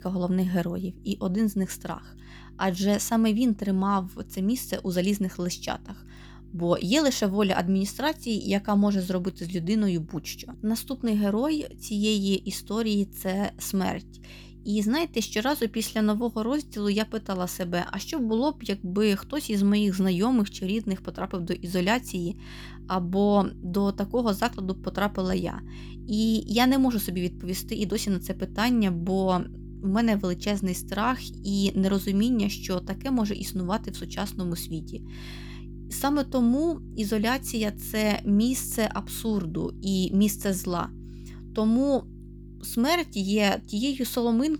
головних героїв, і один з них страх, адже саме він тримав це місце у залізних лищатах, бо є лише воля адміністрації, яка може зробити з людиною будь що Наступний герой цієї історії це смерть. І знаєте, щоразу після нового розділу я питала себе: а що було б, якби хтось із моїх знайомих чи рідних потрапив до ізоляції? Або до такого закладу потрапила я. І я не можу собі відповісти і досі на це питання, бо в мене величезний страх і нерозуміння, що таке може існувати в сучасному світі. Саме тому ізоляція це місце абсурду і місце зла. Тому. Смерть є тією